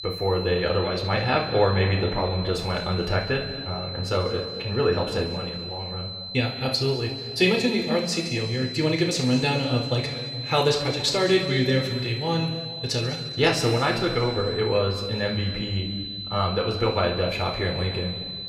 before they otherwise might have or maybe the problem just went undetected um, and so it can really help save money in the long run yeah absolutely so you mentioned you are the cto here do you want to give us a rundown of like how this project started were you there from day one etc yeah so when i took over it was an mvp um, that was built by a dev shop here in lincoln